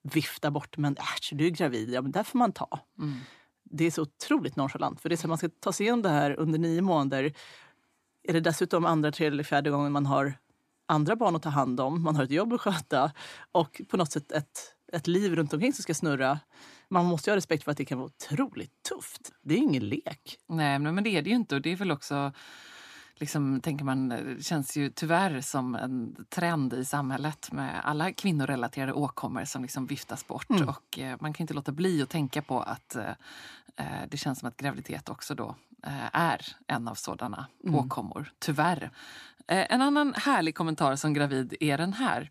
vifta bort. Men äh, du är gravid, det ja, där får man ta. Mm. Det är så otroligt För det är nonchalant. Man ska ta sig igenom det här under nio månader. Är det dessutom andra, tredje eller fjärde gången man har andra barn att ta hand om, man har ett jobb att sköta och på något sätt ett, ett liv runt omkring som ska snurra man måste ju ha respekt för att det kan vara otroligt tufft. Det är ingen lek. Nej, men det är det ju inte. Det, är väl också, liksom, tänker man, det känns ju tyvärr som en trend i samhället med alla kvinnorelaterade åkommor som liksom viftas bort. Mm. Och eh, Man kan inte låta bli att tänka på att eh, det känns som att graviditet också då, eh, är en av sådana åkommor, mm. tyvärr. Eh, en annan härlig kommentar som gravid är den här.